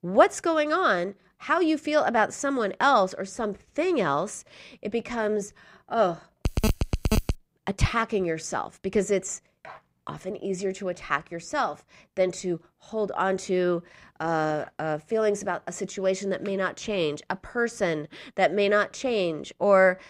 what's going on, how you feel about someone else or something else, it becomes, oh, attacking yourself because it's. Often easier to attack yourself than to hold on to uh, uh, feelings about a situation that may not change, a person that may not change, or